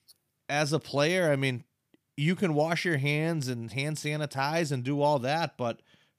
as a player, I mean, you can wash your hands and hand sanitize and do all that. But